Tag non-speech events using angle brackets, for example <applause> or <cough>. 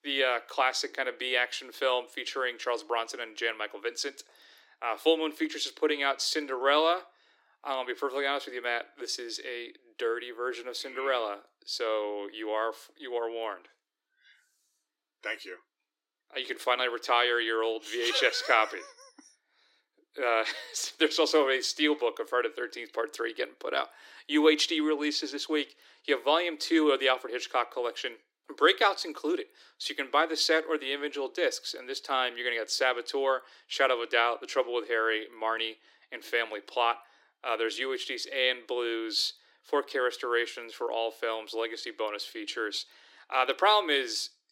the uh, classic kind of B action film featuring Charles Bronson and Jan Michael Vincent. Uh, Full Moon Features is putting out Cinderella. Uh, I'll be perfectly honest with you, Matt. This is a dirty version of Cinderella, so you are you are warned. Thank you. You can finally retire your old VHS copy. <laughs> Uh, there's also a steelbook of Friday 13th, part three, getting put out. UHD releases this week. You have volume two of the Alfred Hitchcock collection, breakouts included. So you can buy the set or the individual discs. And this time, you're going to get Saboteur, Shadow of a Doubt, The Trouble with Harry, Marnie, and Family Plot. Uh, there's UHD's A and Blues, 4K restorations for all films, legacy bonus features. Uh, the problem is,